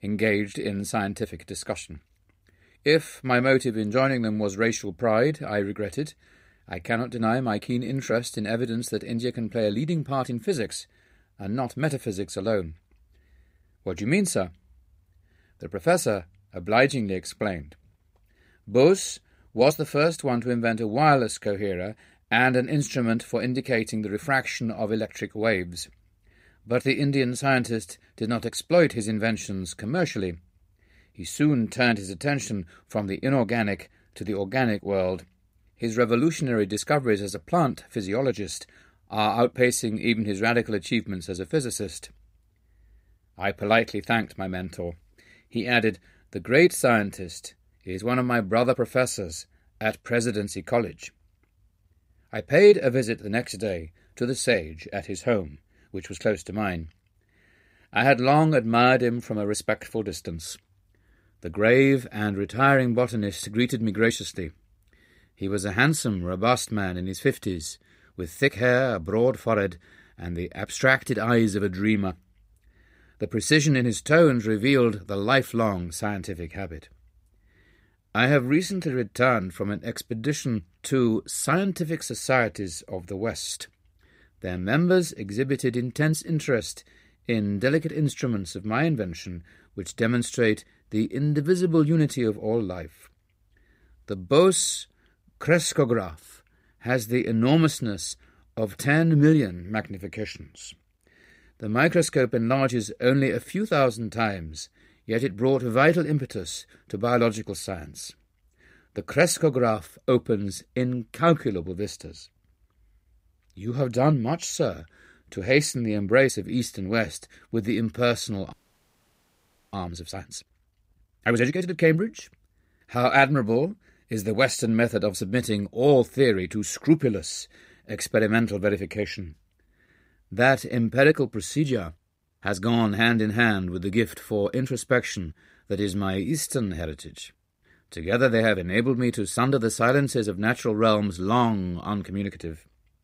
engaged in scientific discussion. If my motive in joining them was racial pride, I regret it. I cannot deny my keen interest in evidence that India can play a leading part in physics and not metaphysics alone. What do you mean, sir? The professor obligingly explained. Bose was the first one to invent a wireless coherer and an instrument for indicating the refraction of electric waves. But the Indian scientist did not exploit his inventions commercially. He soon turned his attention from the inorganic to the organic world. His revolutionary discoveries as a plant physiologist are outpacing even his radical achievements as a physicist. I politely thanked my mentor. He added, The great scientist is one of my brother professors at Presidency College. I paid a visit the next day to the sage at his home, which was close to mine. I had long admired him from a respectful distance. The grave and retiring botanist greeted me graciously. He was a handsome, robust man in his fifties, with thick hair, a broad forehead, and the abstracted eyes of a dreamer. The precision in his tones revealed the lifelong scientific habit. I have recently returned from an expedition to scientific societies of the West. Their members exhibited intense interest in delicate instruments of my invention, which demonstrate the indivisible unity of all life. The Bose crescograph has the enormousness of ten million magnifications. The microscope enlarges only a few thousand times, yet it brought vital impetus to biological science. The crescograph opens incalculable vistas. You have done much, sir, to hasten the embrace of East and West with the impersonal arms of science i was educated at cambridge how admirable is the western method of submitting all theory to scrupulous experimental verification. that empirical procedure has gone hand in hand with the gift for introspection that is my eastern heritage together they have enabled me to sunder the silences of natural realms long uncommunicative